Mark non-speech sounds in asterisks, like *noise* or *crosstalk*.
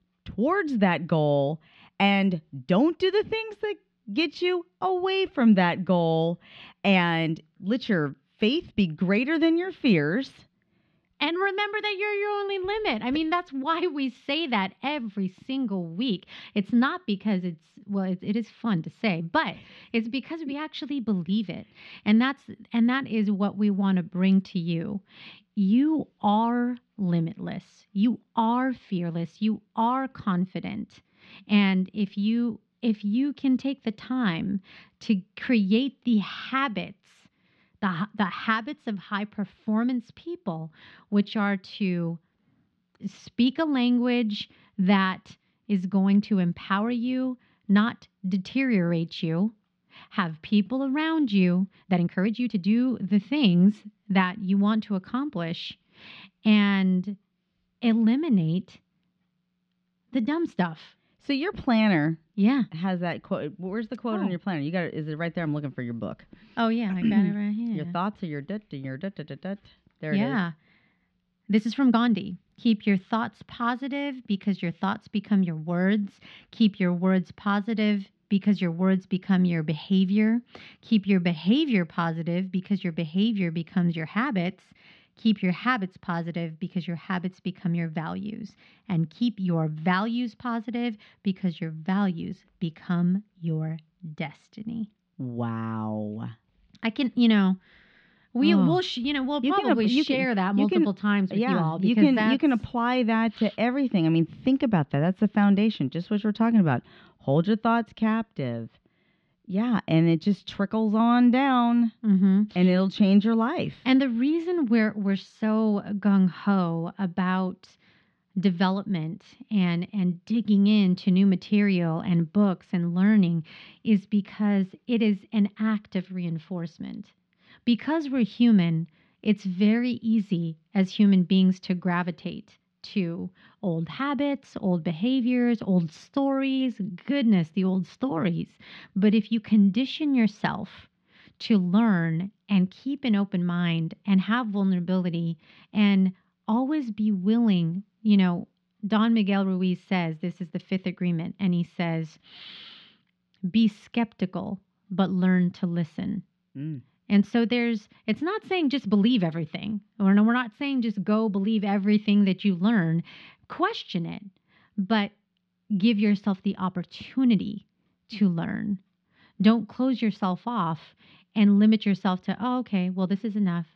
towards that goal and don't do the things that get you away from that goal and let your faith be greater than your fears and remember that you're your only limit. I mean that's why we say that every single week. It's not because it's well it, it is fun to say, but it's because we actually believe it. And that's and that is what we want to bring to you you are limitless you are fearless you are confident and if you if you can take the time to create the habits the, the habits of high performance people which are to speak a language that is going to empower you not deteriorate you have people around you that encourage you to do the things that you want to accomplish, and eliminate the dumb stuff. So your planner, yeah, has that quote. Where's the quote oh. on your planner? You got it? Is it right there? I'm looking for your book. Oh yeah, *clears* I got it right here. Your thoughts are your. your d- d- d- d- d- d- There yeah. it is. Yeah, this is from Gandhi. Keep your thoughts positive because your thoughts become your words. Keep your words positive. Because your words become your behavior. Keep your behavior positive because your behavior becomes your habits. Keep your habits positive because your habits become your values. And keep your values positive because your values become your destiny. Wow. I can, you know. We oh. will, sh- you know, we'll you probably can, share can, that multiple can, times with yeah, you all. Because you can, you can apply that to everything. I mean, think about that. That's the foundation. Just what you are talking about. Hold your thoughts captive. Yeah, and it just trickles on down, mm-hmm. and it'll change your life. And the reason we're we're so gung ho about development and and digging into new material and books and learning is because it is an act of reinforcement. Because we're human, it's very easy as human beings to gravitate to old habits, old behaviors, old stories. Goodness, the old stories. But if you condition yourself to learn and keep an open mind and have vulnerability and always be willing, you know, Don Miguel Ruiz says this is the fifth agreement, and he says, be skeptical, but learn to listen. Mm. And so there's, it's not saying just believe everything. We're not saying just go believe everything that you learn, question it, but give yourself the opportunity to learn. Don't close yourself off and limit yourself to, oh, okay, well, this is enough,